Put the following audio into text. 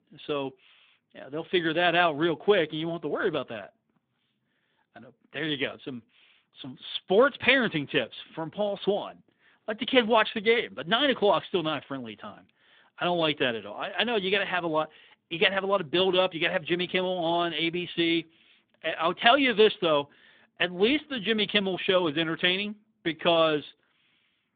So yeah, they'll figure that out real quick, and you won't have to worry about that. I know. There you go. Some some sports parenting tips from Paul Swan. Let the kid watch the game, but nine o'clock still not a friendly time. I don't like that at all. I, I know you gotta have a lot. You gotta have a lot of buildup. You gotta have Jimmy Kimmel on ABC. And I'll tell you this though, at least the Jimmy Kimmel show is entertaining because.